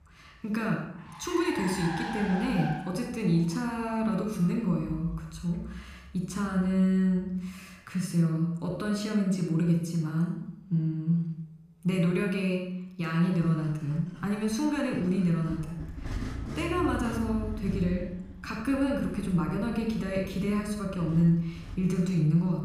그니까 러 충분히 될수 있기 때문에 어쨌든 1차라도 붙는 거예요. 그렇죠? 2차는 글쎄요. 어떤 시험인지 모르겠지만 음, 내 노력의 양이 늘어나든 아니면 순간의 운이 늘어나든 때가 맞아서 되기를 가끔은 그렇게 좀 막연하게 기대, 기대할 수밖에 없는 일들도 있는 것